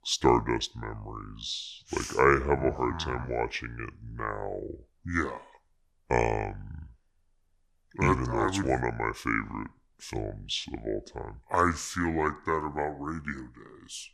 stardust memories like i have a hard time watching it now yeah um even I, though I it's would, one of my favorite films of all time i feel like that about radio days